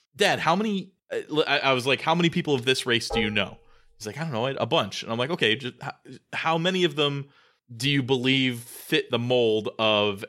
dad how many i was like how many people of this race do you know he's like i don't know a bunch and i'm like okay just how, how many of them do you believe fit the mold of